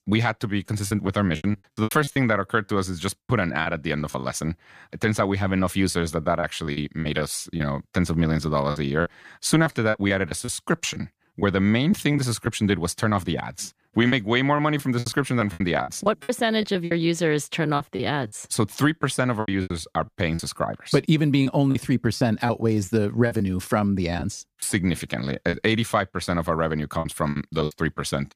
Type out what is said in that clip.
we had to be consistent with our mission. So the first thing that occurred to us is just put an ad at the end of a lesson. It turns out we have enough users that that actually made us, you know, tens of millions of dollars a year. Soon after that, we added a subscription. Where the main thing the subscription did was turn off the ads. We make way more money from the subscription than from the ads. What percentage of your users turn off the ads? So three percent of our users are paying subscribers. But even being only three percent outweighs the revenue from the ads significantly. Eighty-five percent of our revenue comes from those three percent